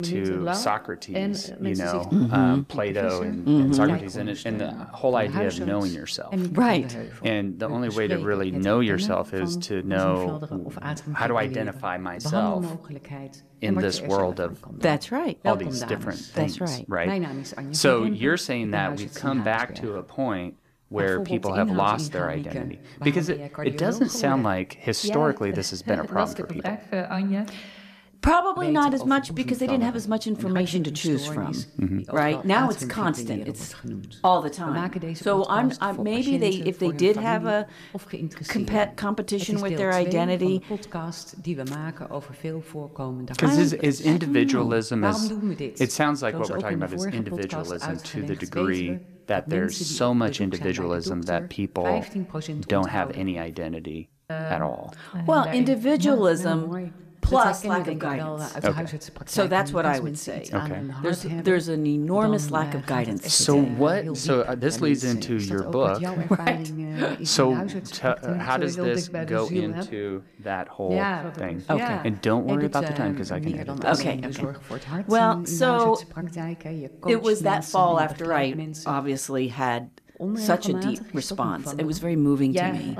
to socrates you know mm-hmm. um, plato and, mm-hmm. and socrates and, it, and the whole idea of knowing yourself right and the only way to really know yourself is to know how to identify myself in this world of that's right all these different things that's right, right? So you're saying that we've come back to a point where people have lost their identity because it it doesn't sound like historically this has been a problem for people. Probably not as much because they didn't have as much information to choose from, mm-hmm. right? Now it's constant; it's all the time. So I'm, I'm maybe they if they did have a compet- competition with their identity because is individualism mm-hmm. as. It sounds like what we're talking about is individualism to the degree that there's so much individualism that people don't have any identity at all. Well, individualism plus lack of guidance. Okay. So that's what I would say. Okay. There's there's an enormous lack of guidance. Today. So what? So this leads into your book, right? so t- how does this go into that whole thing Okay. And don't worry about the time because I can edit this. Okay. Okay. well, so it was that fall after I obviously had such a deep response. It was very moving to me